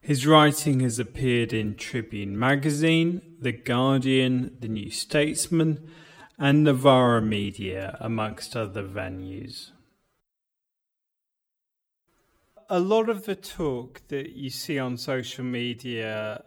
his writing has appeared in Tribune Magazine, The Guardian, The New Statesman, and Navarra Media, amongst other venues. A lot of the talk that you see on social media